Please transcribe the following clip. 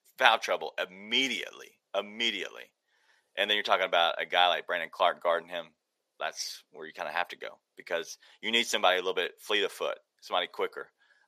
foul trouble immediately immediately and then you're talking about a guy like Brandon Clark guarding him. That's where you kind of have to go because you need somebody a little bit fleet of foot, somebody quicker.